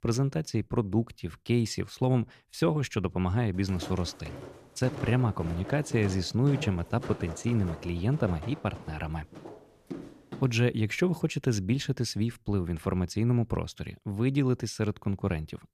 презентації продуктів, кейсів, словом, всього, що допомагає бізнесу рости. Це пряма комунікація з існуючими та потенційними клієнтами і партнерами. Отже, якщо ви хочете збільшити свій вплив в інформаційному просторі, виділитись серед конкурентів,